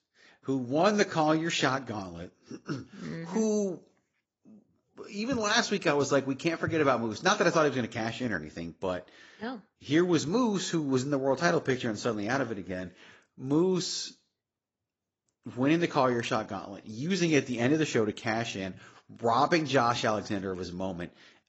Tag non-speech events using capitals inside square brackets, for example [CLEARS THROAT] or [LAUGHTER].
who won the Call Your Shot Gauntlet. [CLEARS THROAT] mm-hmm. Who, even last week, I was like, we can't forget about Moose. Not that I thought he was going to cash in or anything, but no. here was Moose, who was in the world title picture and suddenly out of it again. Moose winning the Call Your Shot Gauntlet, using it at the end of the show to cash in, robbing Josh Alexander of his moment,